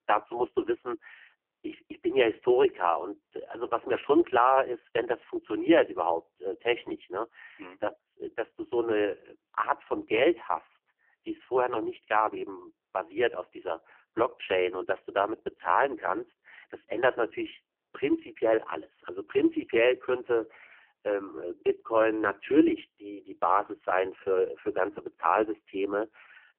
dazu musst du wissen, ich, ich bin ja Historiker. Und also was mir schon klar ist, wenn das funktioniert überhaupt technisch, ne? Mhm. Dass, dass du so eine Art von Geld hast, die es vorher noch nicht gab, eben. Basiert auf dieser Blockchain und dass du damit bezahlen kannst, das ändert natürlich prinzipiell alles. Also prinzipiell könnte ähm, Bitcoin natürlich die, die Basis sein für, für ganze Bezahlsysteme.